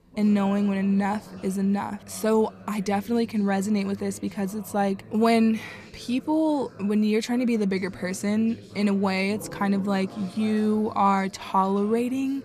and knowing when enough is enough. So, I definitely can resonate with this because it's like when people when you're trying to be the bigger person, in a way it's kind of like you are tolerating.